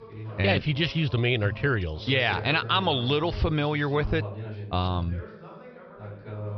And, yeah, if you just use the main arterials. Yeah, and I, I'm a little familiar with it, um,